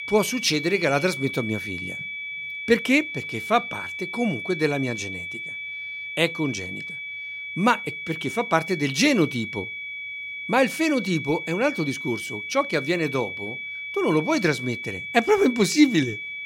può succedere che la trasmetto a mia figlia. Perché? Perché fa parte comunque della mia genetica, è congenita, ma è perché fa parte del genotipo. Ma il fenotipo è un altro discorso, ciò che avviene dopo, tu non lo puoi trasmettere, è proprio impossibile.